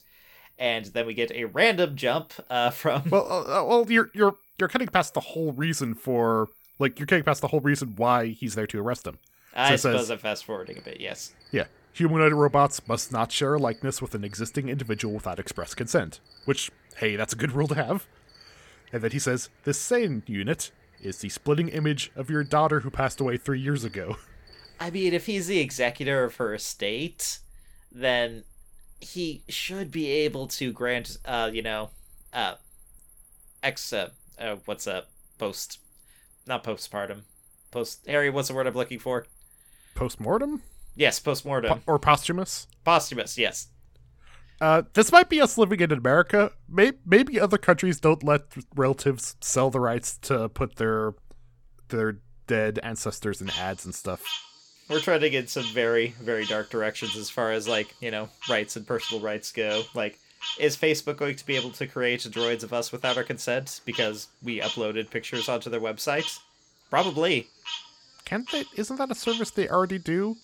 And then we get a random jump uh, from. Well, uh, well, you're you're you're cutting past the whole reason for like you're cutting past the whole reason why he's there to arrest him. So I it suppose says, I'm fast forwarding a bit. Yes. Yeah. Humanoid robots must not share a likeness with an existing individual without express consent. Which, hey, that's a good rule to have. And then he says, "This same unit." Is the splitting image of your daughter who passed away three years ago? I mean, if he's the executor of her estate, then he should be able to grant, uh, you know, uh, ex, uh, uh what's up uh, post, not postpartum, post Harry. What's the word I'm looking for? Postmortem. Yes, postmortem po- or posthumous. Posthumous, yes. Uh, this might be us living in america maybe, maybe other countries don't let th- relatives sell the rights to put their their dead ancestors in ads and stuff we're trying to get some very very dark directions as far as like you know rights and personal rights go like is facebook going to be able to create a droids of us without our consent because we uploaded pictures onto their website probably. can't they isn't that a service they already do.